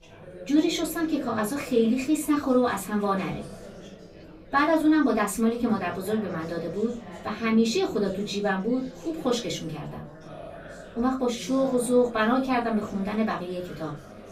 جوری شستم که کاغذها خیلی خیس نخوره و از هم وانره بعد از اونم با دستمالی که مادر بزرگ به من داده بود و همیشه خدا تو جیبم بود خوب خشکشون کردم. اون وقت با شوق و ذوق بنا کردم به خوندن بقیه کتاب